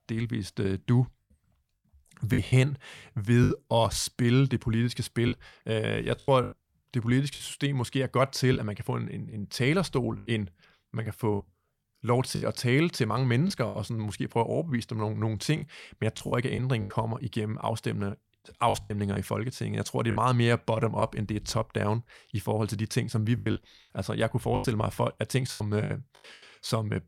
delvist du vil hen ved at spille det politiske spil. Jeg tror, at det politiske system måske er godt til, at man kan få en, en, en talerstol ind. En, man kan få lov til at tale til mange mennesker og sådan måske prøve at overbevise dem om nogle ting. Men jeg tror ikke, at ændringen kommer igennem afstemmende afstemninger i Folketinget. Jeg tror, det er meget mere bottom-up, end det er top-down i forhold til de ting, som vi vil. Altså, jeg kunne forestille mig, at ting som, øh, som